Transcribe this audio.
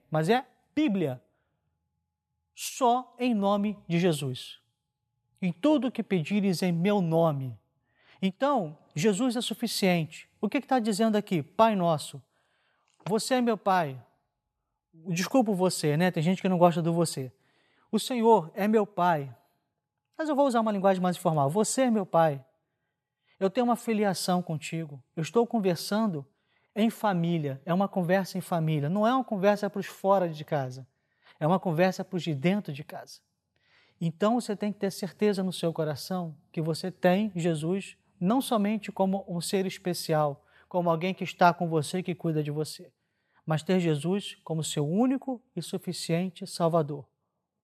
mas é Bíblia. Só em nome de Jesus. Em tudo que pedires em meu nome. Então, Jesus é suficiente. O que está que dizendo aqui, Pai Nosso? Você é meu pai. Desculpa você, né? Tem gente que não gosta de você. O Senhor é meu pai. Mas eu vou usar uma linguagem mais informal. Você é meu pai. Eu tenho uma filiação contigo. Eu estou conversando em família. É uma conversa em família. Não é uma conversa para os fora de casa. É uma conversa para os de dentro de casa. Então você tem que ter certeza no seu coração que você tem Jesus não somente como um ser especial, como alguém que está com você que cuida de você. Mas ter Jesus como seu único e suficiente Salvador.